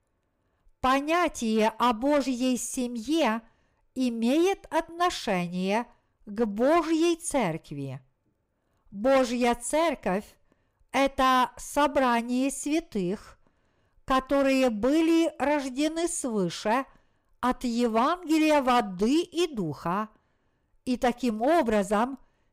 Понятие о Божьей семье имеет отношение к Божьей Церкви. Божья Церковь – это собрание святых, которые были рождены свыше от Евангелия воды и духа, и таким образом –